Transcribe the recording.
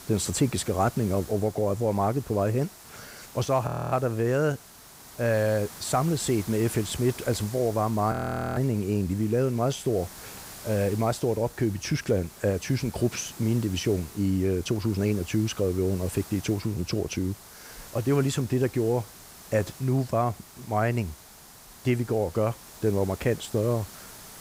den strategiske retning, og, og hvor går hvor er markedet på vej hen. Og så har der været øh, samlet set med F.L. Schmidt, altså hvor var mining egentlig. Vi lavede en meget stor øh, et meget stort opkøb i Tyskland af tyskens Krups minedivision i øh, 2021, skrev vi under, og fik det i 2022. Og det var ligesom det, der gjorde, at nu var mining det, vi går og gør. Den var markant større,